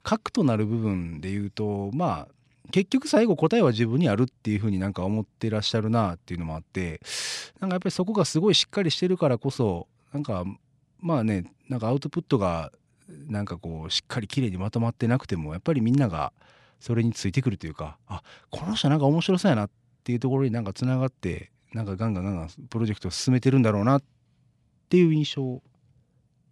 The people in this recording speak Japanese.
核ととる部分で言うとまあ結局最後答えは自分にあるっていう風になんか思ってらっしゃるなっていうのもあってなんかやっぱりそこがすごいしっかりしてるからこそなんかまあねなんかアウトプットがなんかこうしっかり綺麗にまとまってなくてもやっぱりみんながそれについてくるというかあこの人なんか面白そうやなっていうところになんかつながってなんかガンガンガンガンプロジェクトを進めてるんだろうなっていう印象